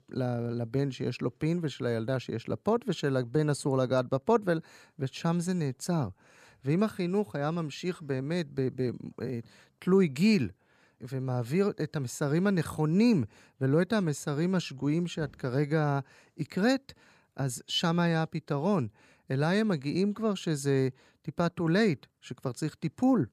לבן שיש לו פין ושל הילדה שיש לה פוט, ושלבן אסור לגעת בפוט, ו- ושם זה נעצר. ואם החינוך היה ממשיך באמת בתלוי ב- גיל, ומעביר את המסרים הנכונים, ולא את המסרים השגויים שאת כרגע הקראת, אז שם היה הפתרון. אליי הם מגיעים כבר שזה טיפה too late, שכבר צריך טיפול.